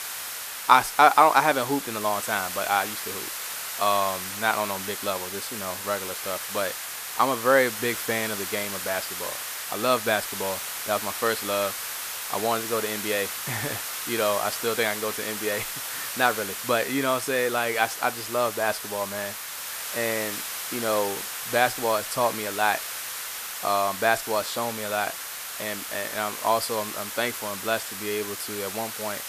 I, don't, I haven't hooped in a long time but i used to hoop um not on a big level just you know regular stuff but i'm a very big fan of the game of basketball i love basketball that was my first love i wanted to go to nba you know i still think i can go to the nba not really but you know what i'm saying like I, I just love basketball man and you know basketball has taught me a lot um basketball has shown me a lot and and i'm also i'm, I'm thankful and blessed to be able to at one point